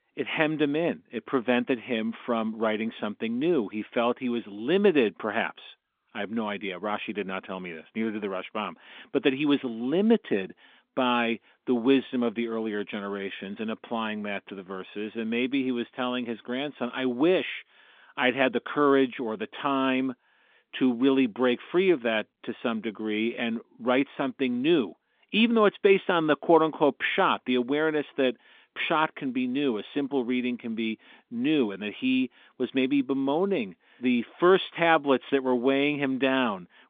it hemmed him in. It prevented him from writing something new. He felt he was limited, perhaps. I have no idea. Rashi did not tell me this. Neither did the Rush Bomb. But that he was limited. By the wisdom of the earlier generations and applying that to the verses. And maybe he was telling his grandson, I wish I'd had the courage or the time to really break free of that to some degree and write something new. Even though it's based on the quote unquote Pshat, the awareness that Pshat can be new, a simple reading can be new, and that he was maybe bemoaning the first tablets that were weighing him down,